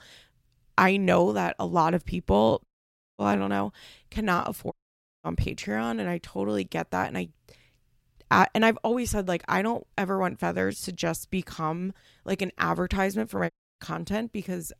i know that a lot of people people i don't know cannot afford on patreon and i totally get that and i at, and i've always said like i don't ever want feathers to just become like an advertisement for my content because